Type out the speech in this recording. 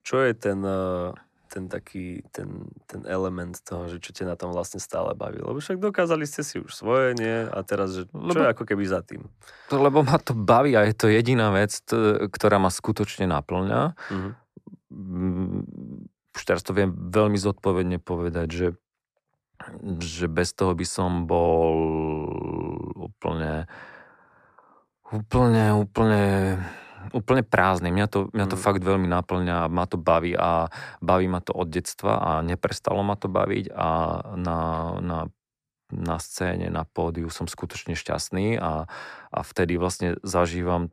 Čo je ten, ten taký ten, ten element toho, že čo ťa na tom vlastne stále bavilo? Však dokázali ste si už svoje, nie? A teraz, že, lebo, čo je ako keby za tým? Lebo ma to baví a je to jediná vec, to, ktorá ma skutočne naplňa. Mm-hmm už teraz to viem veľmi zodpovedne povedať, že, že bez toho by som bol úplne úplne úplne, úplne prázdny. Mňa to, mňa to fakt veľmi náplňa, ma to baví a baví ma to od detstva a neprestalo ma to baviť a na, na, na scéne, na pódiu som skutočne šťastný a, a vtedy vlastne zažívam